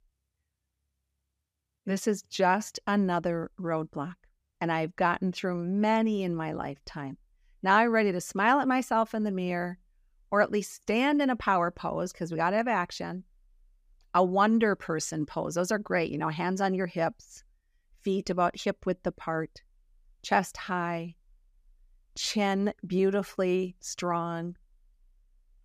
is just another roadblock. And I've gotten through many in my lifetime. Now I'm ready to smile at myself in the mirror or at least stand in a power pose because we got to have action. A wonder person pose. Those are great. You know, hands on your hips, feet about hip width apart, chest high, chin beautifully strong.